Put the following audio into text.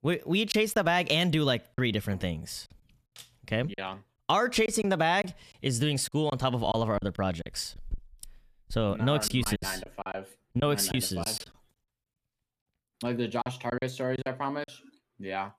We-, we chase the bag and do like three different things okay yeah Our chasing the bag is doing school on top of all of our other projects so not no our, excuses nine to five no my excuses nine to five. like the josh target stories i promise